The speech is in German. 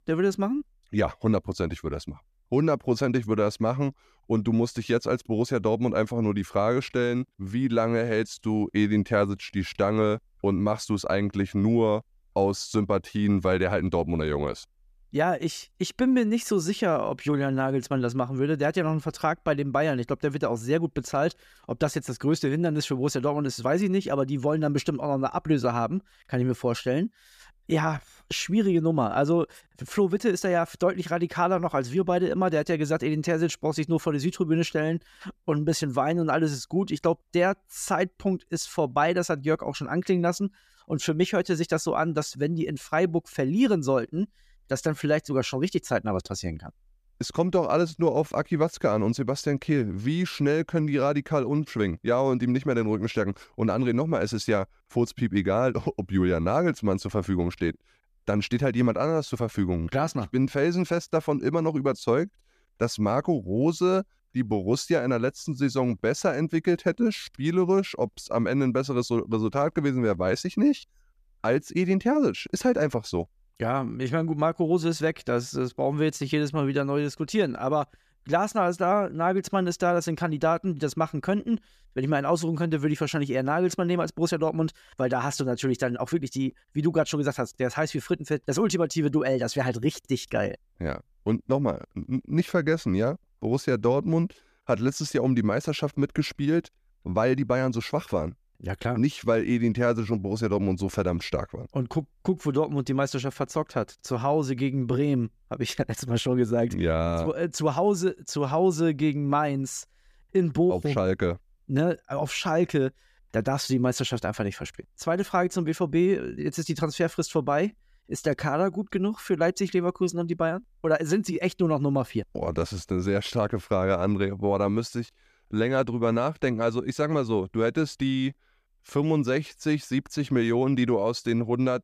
Der will das machen? Ja, hundertprozentig würde das machen. Hundertprozentig würde er das machen. Und du musst dich jetzt als Borussia Dortmund einfach nur die Frage stellen: Wie lange hältst du Edin Terzic die Stange und machst du es eigentlich nur aus Sympathien, weil der halt ein Dortmunder Junge ist? Ja, ich, ich bin mir nicht so sicher, ob Julian Nagelsmann das machen würde. Der hat ja noch einen Vertrag bei den Bayern. Ich glaube, der wird ja auch sehr gut bezahlt. Ob das jetzt das größte Hindernis für Borussia Dortmund ist, weiß ich nicht. Aber die wollen dann bestimmt auch noch eine Ablöse haben, kann ich mir vorstellen. Ja, schwierige Nummer. Also Flo Witte ist da ja deutlich radikaler noch als wir beide immer. Der hat ja gesagt, Edin Terzic braucht sich nur vor die Südtribüne stellen und ein bisschen Wein und alles ist gut. Ich glaube, der Zeitpunkt ist vorbei. Das hat Jörg auch schon anklingen lassen. Und für mich heute sich das so an, dass wenn die in Freiburg verlieren sollten, dass dann vielleicht sogar schon richtig zeitnah was passieren kann. Es kommt doch alles nur auf Akivatska an und Sebastian Kehl. Wie schnell können die radikal umschwingen? Ja und ihm nicht mehr den Rücken stärken. Und Andre nochmal, es ist ja fußpiep egal, ob Julia Nagelsmann zur Verfügung steht. Dann steht halt jemand anders zur Verfügung. mal. Ich bin felsenfest davon immer noch überzeugt, dass Marco Rose die Borussia in der letzten Saison besser entwickelt hätte, spielerisch. Ob es am Ende ein besseres Resultat gewesen wäre, weiß ich nicht. Als Edin Terzic ist halt einfach so. Ja, ich meine, gut, Marco Rose ist weg. Das, das brauchen wir jetzt nicht jedes Mal wieder neu diskutieren. Aber Glasner ist da, Nagelsmann ist da. Das sind Kandidaten, die das machen könnten. Wenn ich mal einen aussuchen könnte, würde ich wahrscheinlich eher Nagelsmann nehmen als Borussia Dortmund, weil da hast du natürlich dann auch wirklich die, wie du gerade schon gesagt hast, der ist heiß wie Frittenfett, das ultimative Duell. Das wäre halt richtig geil. Ja, und nochmal, n- nicht vergessen, ja, Borussia Dortmund hat letztes Jahr um die Meisterschaft mitgespielt, weil die Bayern so schwach waren. Ja, klar. Nicht, weil Edin Terzic und Borussia Dortmund so verdammt stark waren. Und guck, guck wo Dortmund die Meisterschaft verzockt hat. Zu Hause gegen Bremen, habe ich das ja letztes Mal schon gesagt. Ja. Zu, äh, zu, Hause, zu Hause gegen Mainz in Bochum. Auf Schalke. Ne? Auf Schalke, da darfst du die Meisterschaft einfach nicht verspielen. Zweite Frage zum BVB. Jetzt ist die Transferfrist vorbei. Ist der Kader gut genug für Leipzig, Leverkusen und die Bayern? Oder sind sie echt nur noch Nummer vier? Boah, das ist eine sehr starke Frage, André. Boah, da müsste ich länger drüber nachdenken. Also ich sag mal so, du hättest die. 65, 70 Millionen, die du aus den